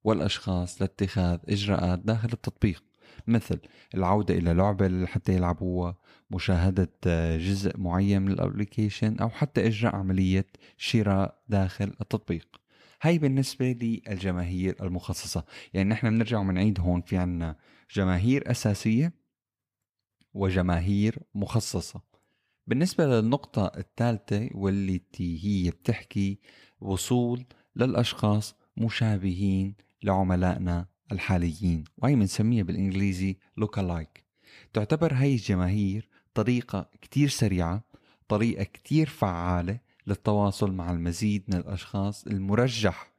والأشخاص لاتخاذ إجراءات داخل التطبيق مثل العودة إلى لعبة لحتى يلعبوها مشاهدة جزء معين من الابليكيشن أو حتى إجراء عملية شراء داخل التطبيق هاي بالنسبة للجماهير المخصصة يعني نحن بنرجع من عيد هون في عنا جماهير أساسية وجماهير مخصصة بالنسبة للنقطة الثالثة والتي هي بتحكي وصول للأشخاص مشابهين لعملائنا الحاليين وهي بنسميها بالإنجليزي look alike تعتبر هاي الجماهير طريقة كتير سريعة طريقة كتير فعالة للتواصل مع المزيد من الاشخاص المرجح